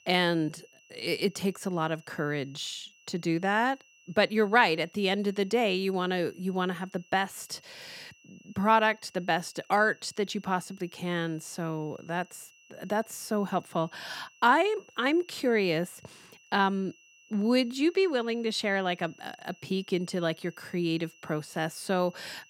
and it, it takes a lot of courage to do that. But you're right. At the end of the day, you want to you want to have the best product, the best art that you possibly can. So that's that's so helpful. I I'm curious um would you be willing to share like a, a peek into like your creative process so uh,